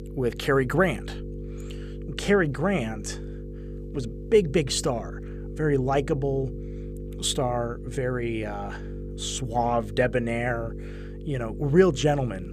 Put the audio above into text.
with Cary Grant. And Cary Grant was a big, big star, very likable star, very uh, suave, debonair. You know, real gentleman.